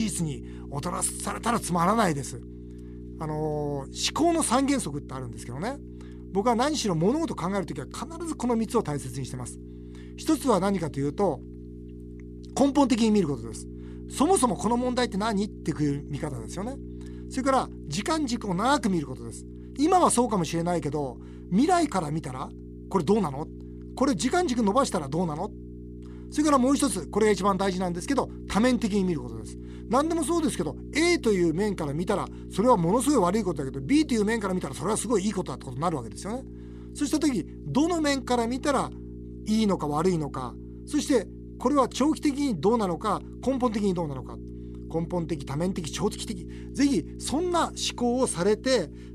実にららされたらつまらないです、あのー、思考の三原則ってあるんですけどね僕は何しろ物事を考える時は必ずこの3つを大切にしてます一つは何かというと根本的に見ることですそもそもこの問題って何っていう見方ですよねそれから時間軸を長く見ることです今はそうかもしれないけど未来から見たらこれどうなのこれ時間軸伸ばしたらどうなのそれれからもう一つ、ここが一番大事なんでですす。けど、多面的に見ることです何でもそうですけど A という面から見たらそれはものすごい悪いことだけど B という面から見たらそれはすごい良いことだってことになるわけですよね。そうしたき、どの面から見たらいいのか悪いのかそしてこれは長期的にどうなのか根本的にどうなのか根本的多面的長期的ぜひそんな思考をされて